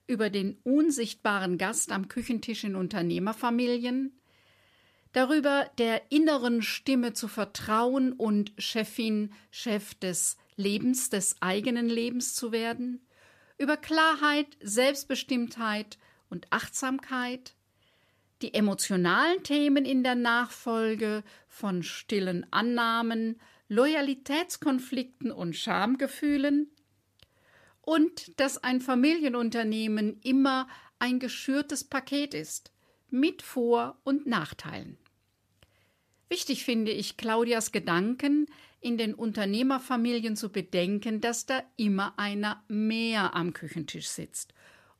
über den unsichtbaren Gast am Küchentisch in Unternehmerfamilien, darüber, der inneren Stimme zu vertrauen und Chefin, Chef des Lebens, des eigenen Lebens zu werden, über Klarheit, Selbstbestimmtheit und Achtsamkeit, die emotionalen Themen in der Nachfolge von stillen Annahmen, Loyalitätskonflikten und Schamgefühlen, und dass ein Familienunternehmen immer ein geschürtes Paket ist. Mit Vor- und Nachteilen. Wichtig finde ich, Claudias Gedanken in den Unternehmerfamilien zu bedenken, dass da immer einer mehr am Küchentisch sitzt.